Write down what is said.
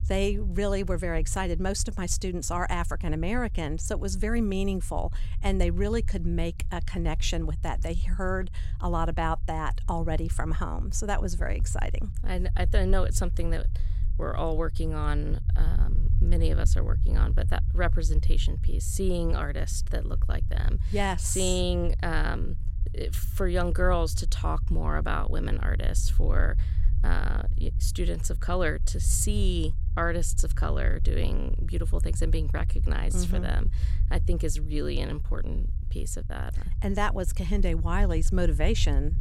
they really were very excited. Most of my students are African American, so it was very meaningful, and they really could make a connection with that. They heard a lot about that already from home, so that was very exciting. I, I, th- I know it's something that we're all working on. Um, many of us are working on, but that representation piece—seeing artists that look like them. Yes, seeing. Um, for young girls to talk more about women artists, for uh, students of color to see artists of color doing beautiful things and being recognized mm-hmm. for them, I think is really an important piece of that. And that was Kahende Wiley's motivation.